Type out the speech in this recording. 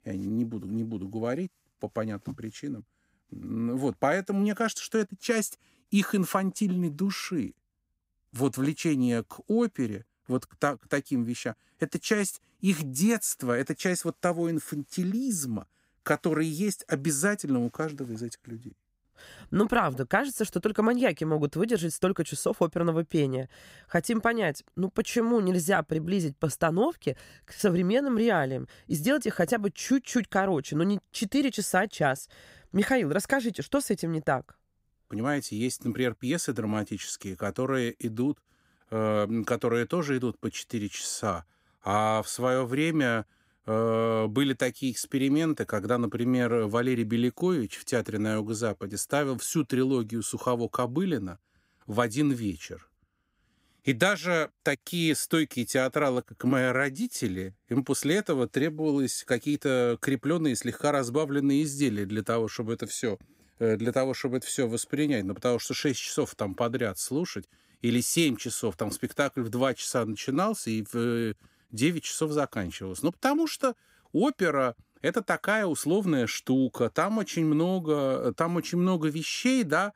Я не буду, не буду говорить по понятным причинам. Вот поэтому мне кажется, что это часть их инфантильной души, вот влечение к опере, вот к, та- к таким вещам, это часть их детства, это часть вот того инфантилизма, который есть обязательно у каждого из этих людей. Ну, правда, кажется, что только маньяки могут выдержать столько часов оперного пения. Хотим понять, ну почему нельзя приблизить постановки к современным реалиям и сделать их хотя бы чуть-чуть короче, но не 4 часа, а час. Михаил, расскажите, что с этим не так? Понимаете, есть, например, пьесы драматические, которые идут, которые тоже идут по 4 часа, а в свое время были такие эксперименты, когда, например, Валерий Белякович в театре на Юго-Западе ставил всю трилогию Сухого Кобылина в один вечер. И даже такие стойкие театралы, как мои родители, им после этого требовались какие-то крепленные, слегка разбавленные изделия для того, чтобы это все для того, чтобы это все воспринять. Но потому что 6 часов там подряд слушать, или 7 часов там спектакль в 2 часа начинался, и в 9 часов заканчивалось. Ну, потому что опера — это такая условная штука. Там очень много, там очень много вещей, да,